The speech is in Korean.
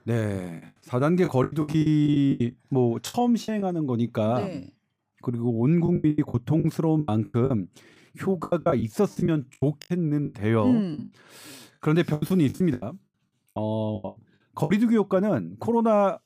네 (4단계) 거리두기 뭐 처음 시행하는 거니까 네. 그리고 온 국민이 고통스러운 만큼 효과가 있었으면 좋겠는데요 음. 그런데 변수는 있습니다 어~ 거리두기 효과는 코로나